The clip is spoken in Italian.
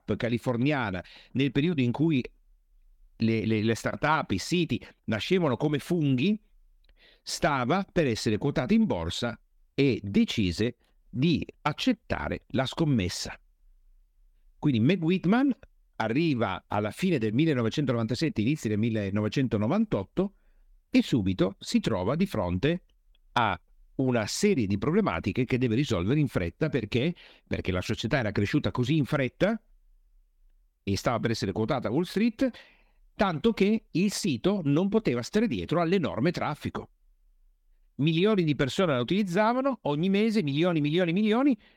californiana, nel periodo in cui le, le, le start-up, i siti nascevano come funghi, stava per essere quotata in borsa e decise di accettare la scommessa. Quindi Matt Whitman arriva alla fine del 1997, inizio del 1998, e subito si trova di fronte a una serie di problematiche che deve risolvere in fretta. Perché? Perché la società era cresciuta così in fretta e stava per essere quotata a Wall Street, tanto che il sito non poteva stare dietro all'enorme traffico. Milioni di persone la utilizzavano ogni mese, milioni, milioni, milioni,